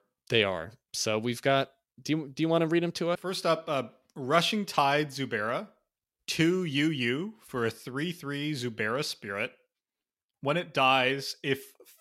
they are so we've got do you, do you want to read them to us first up a uh, rushing tide Zubera two u you for a three3 three Zubera spirit. When it dies, if